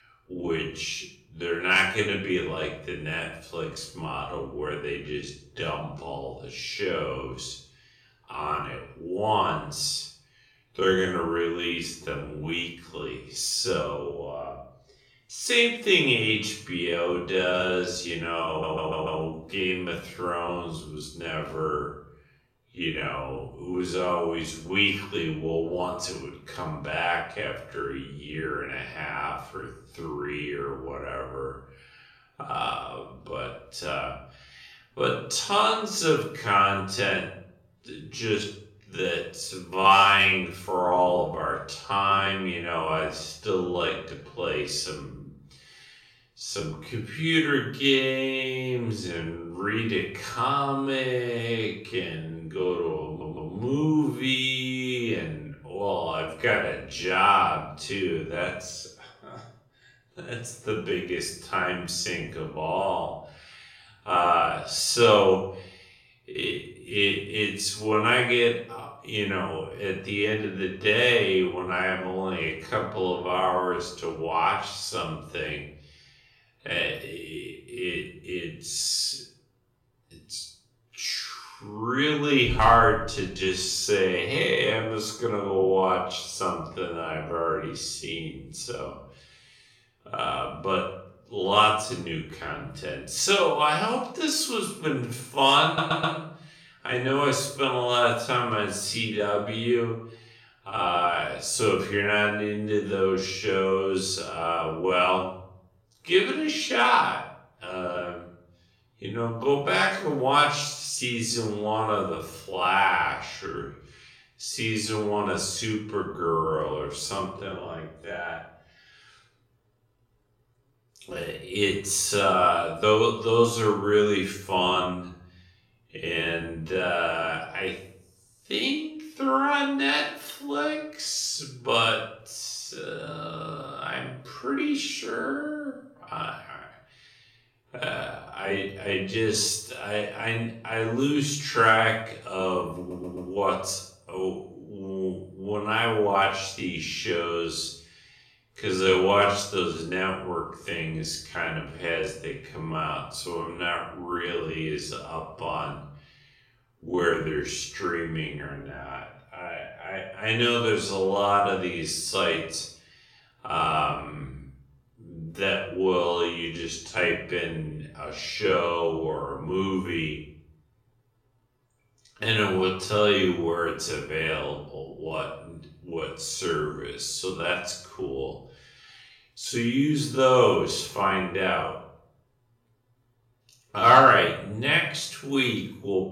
Which they're not gonna be like the Netflix model where they just dump all the shows on at once. they're gonna release them weekly. So uh, same thing HBO does, you know, Game of Thrones was never, you know, it was always weekly well, once it would come back after a year and a half or three or whatever. Uh, but uh, but tons of content just that's vying for all of our time, you know, I still like to play some some computer games and read a comic and go to a movie, and well, I've got a job too. that's. That's the biggest time sink of all. Uh, so it, it, it's when I get, you know, at the end of the day, when I have only a couple of hours to watch something, it, it, it's it's truly really hard to just say, "Hey, I'm just going to go watch something I've already seen." So, uh, but lots of new content. So I hope this was been fun. I know I spent a lot of time on CW. Uh, so if you're not into those shows, uh, well, give it a shot. Uh, you know, go back and watch season one of The Flash or season one of Supergirl or something like that. It's uh, th- those are really fun and uh, I think they're on Netflix, but uh, I'm pretty sure I, I, I just I, I lose track of what's when I watch these shows because I watch those network things kind of as they come out. so I'm not really as up on where they're streaming or not. I, I know there's a lot of these sites um, that will you just type in a show or a movie. And it will tell you where it's available, what what service. So that's cool. So use those, find out. All right, next week will